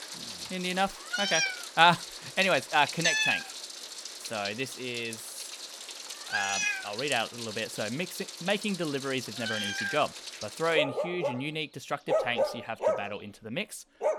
Mm. Indie enough. Okay. Uh anyways, uh, Connect Tank. So this is uh, I'll read out a little bit. So mixing, making deliveries is never an easy job, but throw in huge and unique destructive tanks you have to battle into the mix.